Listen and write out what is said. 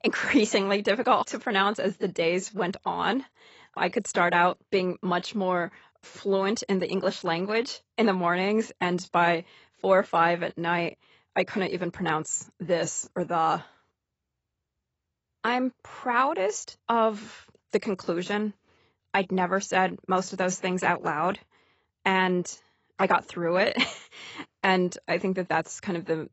increasingly difficult to pronounce as the days went on. I could start out being much more fluent in the English language in the mornings. And by four or five at night, I couldn't even pronounce this or the. I'm proudest of the conclusion. I'd never said most of those things out loud. And i got through it and i think that that's kind of the